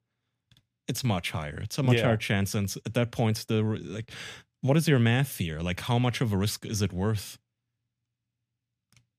it's much higher. It's a much yeah. higher chance. And at that point, the like, what is your math here? Like, how much of a risk is it worth?